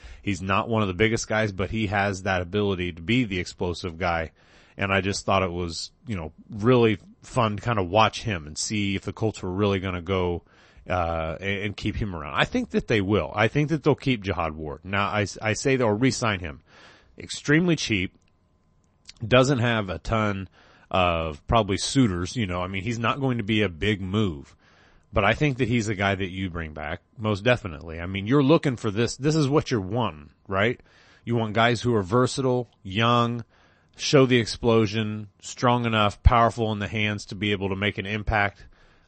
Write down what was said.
he's not one of the biggest guys, but he has that ability to be the explosive guy. And I just thought it was you know really fun to kind of watch him and see if the Colts were really going to go uh, and keep him around. I think that they will. I think that they'll keep Jihad Ward. Now I I say they'll re-sign him, extremely cheap. Doesn't have a ton of probably suitors. You know, I mean he's not going to be a big move. But I think that he's a guy that you bring back most definitely. I mean, you're looking for this. This is what you're wanting, right? You want guys who are versatile, young, show the explosion, strong enough, powerful in the hands to be able to make an impact,